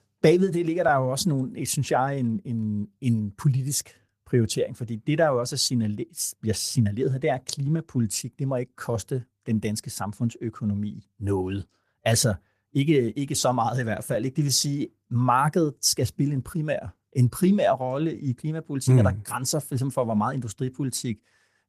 Bagved det ligger der jo også nogle, synes jeg, en, en, en politisk prioritering, fordi det, der jo også er signaleret, bliver signaleret her, det er, at klimapolitik, det må ikke koste den danske samfundsøkonomi noget. Altså, ikke, ikke så meget i hvert fald. Ikke? Det vil sige, markedet skal spille en primær en primær rolle i klimapolitik, og mm. der grænser ligesom for, hvor meget industripolitik